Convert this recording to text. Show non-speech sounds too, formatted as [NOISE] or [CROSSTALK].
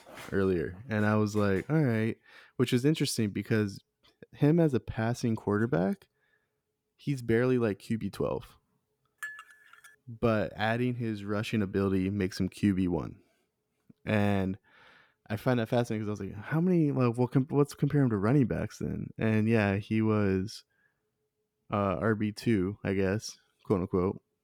[LAUGHS] earlier and I was like, all right. Which is interesting because him as a passing quarterback, he's barely like QB 12 but adding his rushing ability makes him qb1 and i find that fascinating because i was like how many like, well com- let's compare him to running backs then and yeah he was uh, rb2 i guess quote-unquote